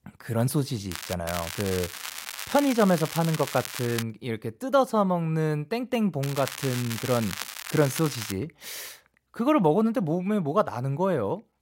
그런 소시지 있잖아요 그 편의점에서 파는 것 같은 이렇게 뜯어서 먹는 땡땡봉 같은 그런 그런 소시지 그거를 먹었는데 몸에 뭐가 나는 거예요